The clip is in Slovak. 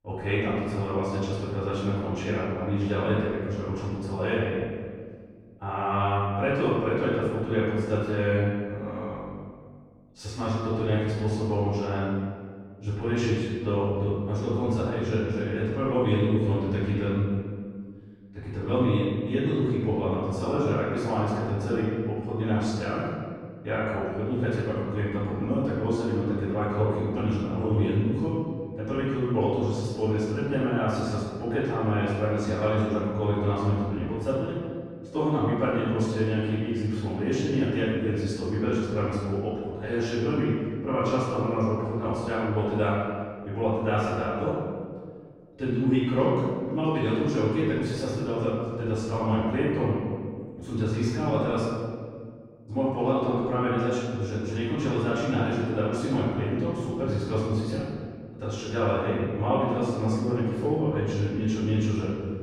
OK, tam to celé vlastne častokrát začína končiť a, a nič ďalej, tak akože o čom to celé je, hej. A preto, preto aj tá futúria v podstate uh, sa snaží toto nejakým spôsobom, že že poriešiť do, do, až do konca, hej, že, že ja to poviem veľmi jednoducho, on je taký ten, taký ten veľmi jednoduchý pohľad na to celé, že ak by som mal dneska ten celý obchodný náš vzťah, ja ako obchodníka, teba ako klienta a ja tak rozdelím na také dva kroky úplne, že na mm. veľmi jednoducho. Ten prvý klub by bol o tom, že sa spoločne stretneme, asi sa poketáme, spravíme si analýzu, už akokoľvek to nazveme, to pre nepodstatné z toho nám vypadne proste nejakým XY riešenie a ty ako klient si z toho vyberieš a spravíme spolu obchod. A ešte prvý, prvá časť toho nášho obchodného vzťahu by, bol teda, by bola teda asi táto. Ten druhý krok by mal byť o tom, že OK, tak už si sa steda, teda, stal mojim klientom, som ťa získal a teraz z môjho pohľadu tam to práve nezač- že, že nekončilo, že, ale začína, hej, že teda už si mojim klientom, super, získal som si ťa. A teraz čo ďalej, hej? Mala by teraz nasledovať nejaký follow-up, hej? Čiže niečo, niečo, že